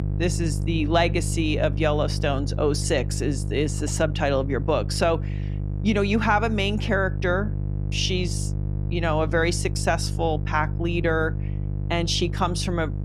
this is the legacy of Yellowstones 06, is is the subtitle of your book. So, you know, you have a main character. She's, you know, a very successful pack leader, and she comes from a